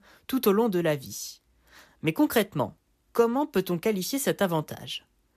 tout au long de la vie. Mais concrètement, comment peut-on qualifier cet avantage